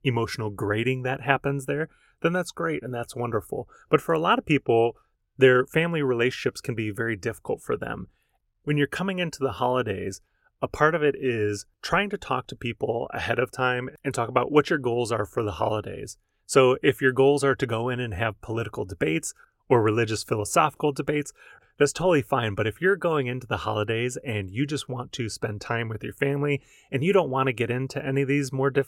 emotional grading that happens there then that's great and that's wonderful but for a lot of people their family relationships can be very difficult for them when you're coming into the holidays a part of it is trying to talk to people ahead of time and talk about what your goals are for the holidays so if your goals are to go in and have political debates or religious philosophical debates that's totally fine but if you're going into the holidays and you just want to spend time with your family and you don't want to get into any of these more